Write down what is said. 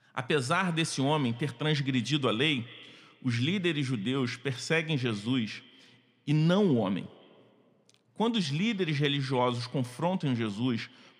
Apesar desse homem ter transgredido a lei, os líderes judeus perseguem Jesus e não o homem. Quando os líderes religiosos confrontam Jesus